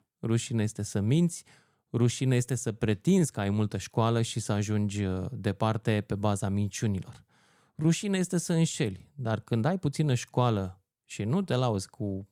rușine este să minți, rușine este să pretinzi că ai multă școală și să ajungi departe pe baza minciunilor. Rușine este să înșeli, dar când ai puțină școală, și nu te lauzi cu